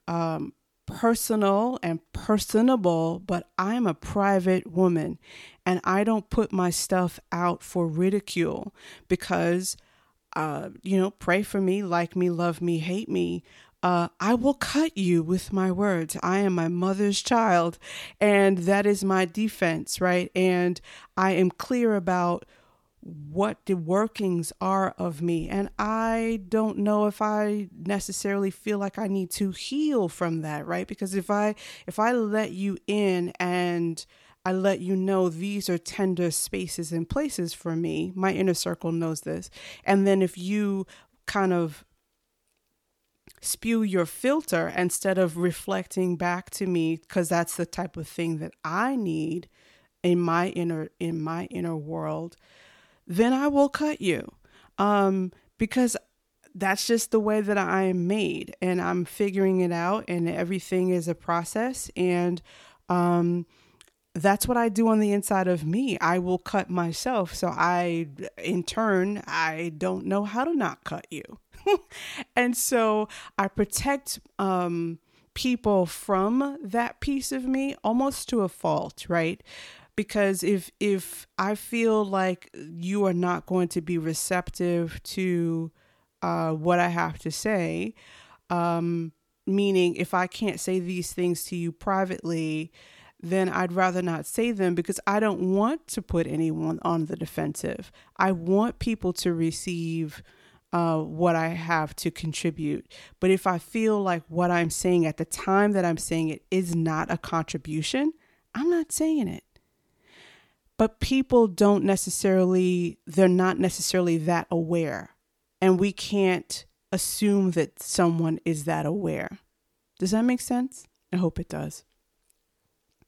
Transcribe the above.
um, personal and personable, but I'm a private woman and I don't put my stuff out for ridicule because, uh, you know, pray for me, like me, love me, hate me. Uh, i will cut you with my words i am my mother's child and that is my defense right and i am clear about what the workings are of me and i don't know if i necessarily feel like i need to heal from that right because if i if i let you in and i let you know these are tender spaces and places for me my inner circle knows this and then if you kind of spew your filter instead of reflecting back to me because that's the type of thing that I need in my inner in my inner world. then I will cut you um, because that's just the way that I am made and I'm figuring it out and everything is a process and um, that's what I do on the inside of me. I will cut myself so I in turn I don't know how to not cut you. and so I protect um, people from that piece of me almost to a fault, right? Because if if I feel like you are not going to be receptive to uh, what I have to say, um, meaning if I can't say these things to you privately, then I'd rather not say them because I don't want to put anyone on the defensive. I want people to receive. Uh, what I have to contribute. But if I feel like what I'm saying at the time that I'm saying it is not a contribution, I'm not saying it. But people don't necessarily, they're not necessarily that aware. And we can't assume that someone is that aware. Does that make sense? I hope it does.